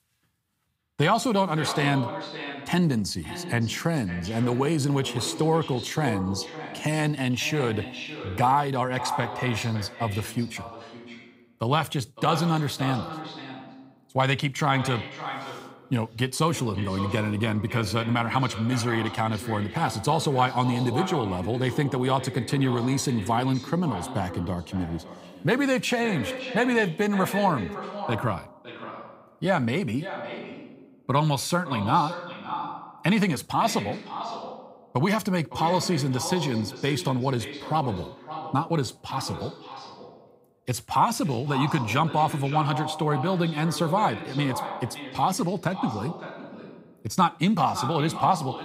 they also don't understand tendencies and trends and the ways in which historical trends can and should guide our expectations of the future. the left just doesn't understand this. that's why they keep trying to you know, get socialism going again and again. because uh, no matter how much misery it accounted for in the past, it's also why on the individual level they think that we ought to continue releasing violent criminals back into our communities. maybe they've changed. maybe they've been reformed. they cry. yeah, maybe. But almost certainly not. Anything is possible, but we have to make policies and decisions based on what is probable, not what is possible. It's possible that you could jump off of a 100-story building and survive. I mean, it's it's possible technically. It's not impossible. It is possible,